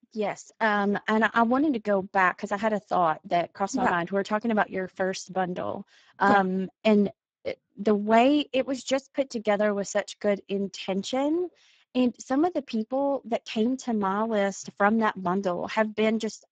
Yes. Um, and I, I wanted to go back because I had a thought that crossed my yeah. mind. We we're talking about your first bundle, um, yeah. and it, the way it was just put together with such good intention. And some of the people that came to my list from that bundle have been just